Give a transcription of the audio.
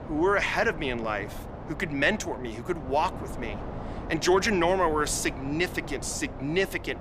who were ahead of me in life who could mentor me, who could walk with me? And George and Norma were a significant, significant